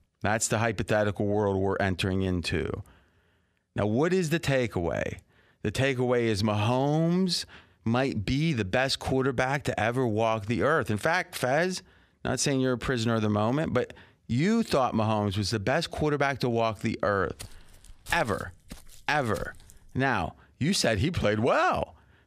That's the hypothetical world we're entering into. Now, what is the takeaway? The takeaway is Mahomes might be the best quarterback to ever walk the earth. In fact, Fez, not saying you're a prisoner of the moment, but you thought Mahomes was the best quarterback to walk the earth ever, ever. Now, you said he played well.